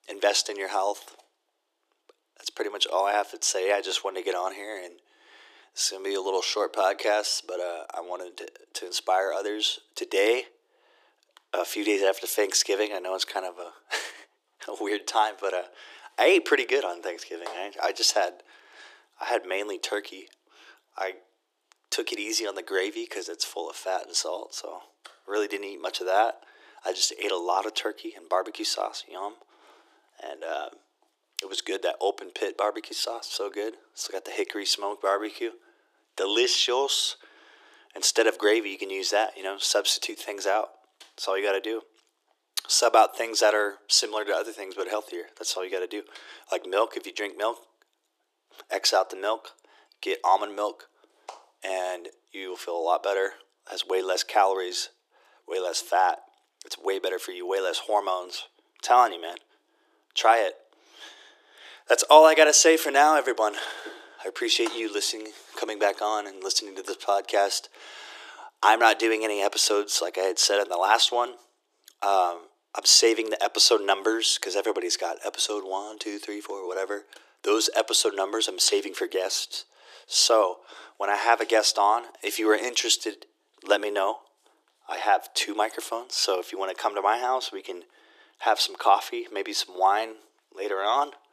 invest in your health. That's pretty much all I have to say. I just wanted to get on here, and it's gonna be a little short podcast. But uh, I wanted to to inspire others today. A few days after Thanksgiving, I know it's kind of a a weird time, but uh, I ate pretty good on Thanksgiving. Eh? I just had, I had mainly turkey. I took it easy on the gravy because it's full of fat and salt. So really didn't eat much of that. I just ate a lot of turkey and barbecue sauce. Yum. And uh, it was good. That open pit barbecue sauce. So good. It's so got the hickory smoke barbecue. Delicious. Instead of gravy, you can use that, you know, substitute things out. That's all you got to do. Sub out things that are similar to other things but healthier. That's all you got to do. Like milk, if you drink milk, x out the milk, get almond milk, and you'll feel a lot better. It has way less calories, way less fat. It's way better for you. Way less hormones. I'm telling you, man, try it. That's all I got to say for now, everyone. I appreciate you listening, coming back on, and listening to this podcast. I'm not doing any episodes like I had said in the last one. Um, I'm saving the episode numbers because everybody's got episode one, two, three, four, whatever. Those episode numbers I'm saving for guests. So when I have a guest on, if you are interested, let me know. I have two microphones. So if you want to come to my house, we can have some coffee, maybe some wine later on.